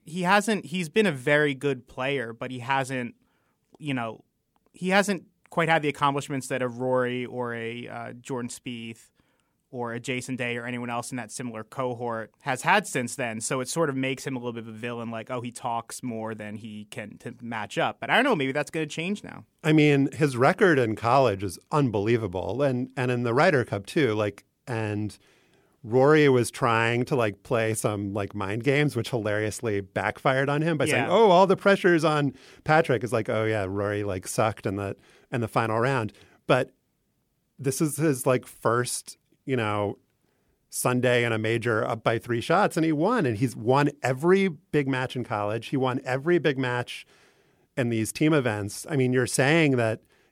he hasn't – he's been a very good player, but he hasn't, you know, he hasn't quite had the accomplishments that a Rory or a uh, Jordan Spieth – or a Jason Day or anyone else in that similar cohort has had since then, so it sort of makes him a little bit of a villain. Like, oh, he talks more than he can to match up, but I don't know. Maybe that's going to change now. I mean, his record in college is unbelievable, and and in the Ryder Cup too. Like, and Rory was trying to like play some like mind games, which hilariously backfired on him by yeah. saying, "Oh, all the pressures on Patrick." Is like, "Oh yeah, Rory like sucked in the in the final round," but this is his like first. You know, Sunday in a major, up by three shots, and he won. And he's won every big match in college. He won every big match in these team events. I mean, you're saying that